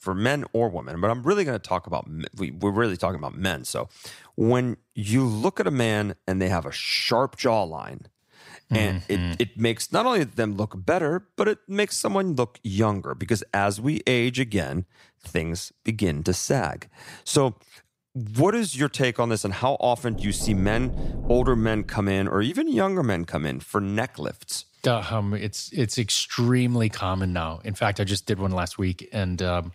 for men or women, but I'm really going to talk about we're really talking about men. So, when you look at a man and they have a sharp jawline, and mm-hmm. it, it makes not only them look better, but it makes someone look younger because as we age, again, things begin to sag. So, what is your take on this, and how often do you see men, older men, come in, or even younger men, come in for neck lifts? Um, it's it's extremely common now. In fact, I just did one last week, and um,